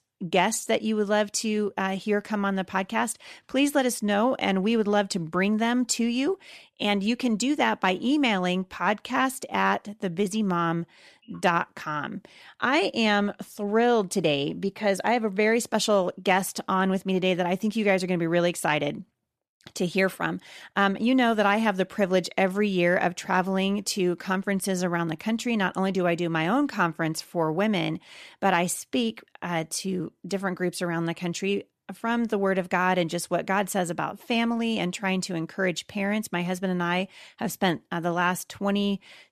Guests that you would love to uh, hear come on the podcast, please let us know and we would love to bring them to you. And you can do that by emailing podcast at the busy com. I am thrilled today because I have a very special guest on with me today that I think you guys are going to be really excited. To hear from, um, you know that I have the privilege every year of traveling to conferences around the country. Not only do I do my own conference for women, but I speak uh, to different groups around the country. From the word of God and just what God says about family and trying to encourage parents. My husband and I have spent uh, the last